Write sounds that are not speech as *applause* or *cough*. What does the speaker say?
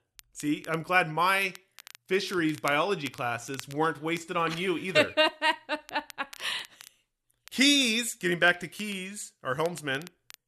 See, I'm glad my fisheries biology classes weren't wasted on you either. *laughs* Keys, getting back to Keys, our homesman,